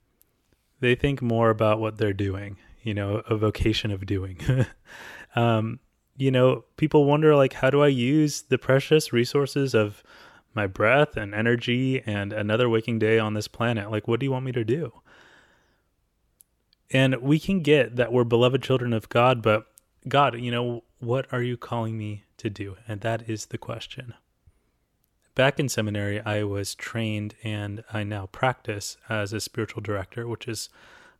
they think more about what they're doing you know a vocation of doing um you know, people wonder, like, how do I use the precious resources of my breath and energy and another waking day on this planet? Like, what do you want me to do? And we can get that we're beloved children of God, but God, you know, what are you calling me to do? And that is the question. Back in seminary, I was trained and I now practice as a spiritual director, which is